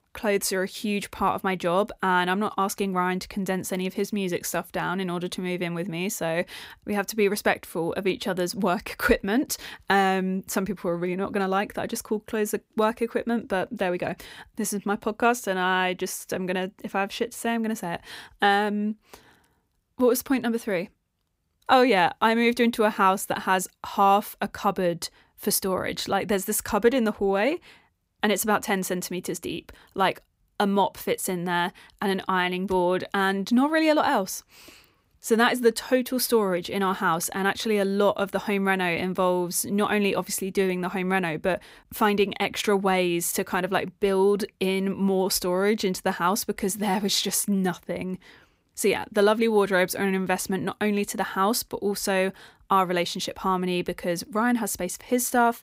clothes are a huge part of my job and I'm not asking Ryan to condense any of his music stuff down in order to move in with me. So we have to be respectful of each other's work equipment. Um some people are really not gonna like that I just call clothes a work equipment, but there we go. This is my podcast and I just I'm gonna if I have shit to say, I'm gonna say it. Um What was point number three? Oh yeah, I moved into a house that has half a cupboard for storage. Like there's this cupboard in the hallway and it's about ten centimetres deep. Like a mop fits in there and an ironing board and not really a lot else. So that is the total storage in our house. And actually a lot of the home reno involves not only obviously doing the home reno, but finding extra ways to kind of like build in more storage into the house because there was just nothing so, yeah, the lovely wardrobes are an investment not only to the house, but also our relationship harmony because Ryan has space for his stuff.